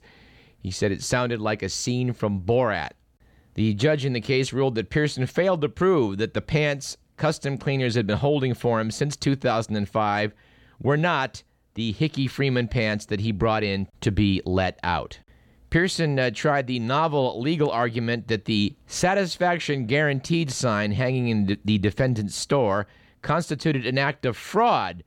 he said it sounded like a scene from Borat. The judge in the case ruled that Pearson failed to prove that the pants. Custom cleaners had been holding for him since 2005 were not the Hickey Freeman pants that he brought in to be let out. Pearson uh, tried the novel legal argument that the satisfaction guaranteed sign hanging in the defendant's store constituted an act of fraud